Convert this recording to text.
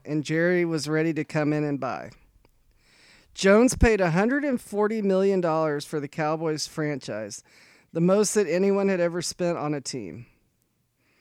and jerry was ready to come in and buy jones paid one hundred and forty million dollars for the cowboys franchise the most that anyone had ever spent on a team